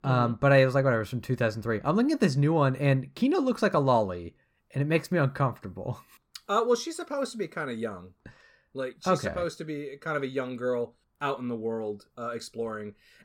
Um, but I was like, whatever, it was from 2003. I'm looking at this new one, and Kino looks like a lolly, and it makes me uncomfortable. Uh, Well, she's supposed to be kind of young. Like, she's okay. supposed to be kind of a young girl out in the world uh, exploring.